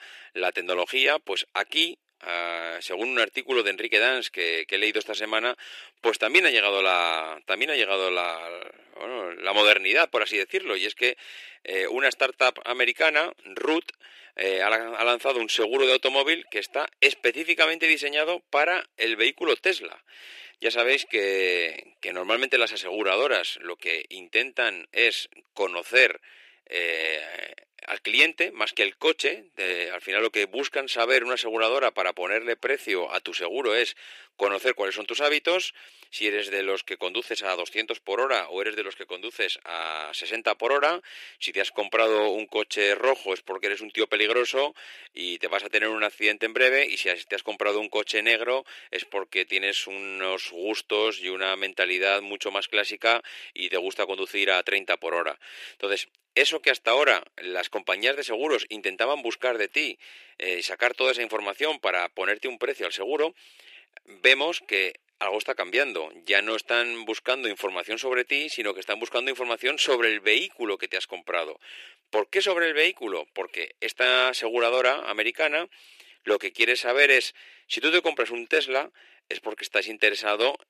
la tecnología, pues aquí Uh, según un artículo de Enrique Dans que, que he leído esta semana, pues también ha llegado la también ha llegado la, bueno, la modernidad por así decirlo y es que eh, una startup americana Root eh, ha lanzado un seguro de automóvil que está específicamente diseñado para el vehículo Tesla. Ya sabéis que, que normalmente las aseguradoras lo que intentan es conocer eh, al cliente, más que el coche, de, al final lo que buscan saber una aseguradora para ponerle precio a tu seguro es conocer cuáles son tus hábitos. Si eres de los que conduces a 200 por hora o eres de los que conduces a 60 por hora. Si te has comprado un coche rojo es porque eres un tío peligroso y te vas a tener un accidente en breve. Y si te has comprado un coche negro es porque tienes unos gustos y una mentalidad mucho más clásica y te gusta conducir a 30 por hora. Entonces, eso que hasta ahora las compañías de seguros intentaban buscar de ti y eh, sacar toda esa información para ponerte un precio al seguro, vemos que algo está cambiando. Ya no están buscando información sobre ti, sino que están buscando información sobre el vehículo que te has comprado. ¿Por qué sobre el vehículo? Porque esta aseguradora americana lo que quiere saber es, si tú te compras un Tesla, es porque estás interesado